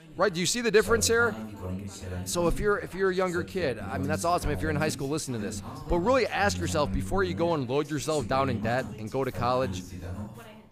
Right, do you see the difference here? so if you're if you're a younger kid i mean that's awesome if you're in high school listen to this but really ask yourself before you go and load yourself down in debt and go to college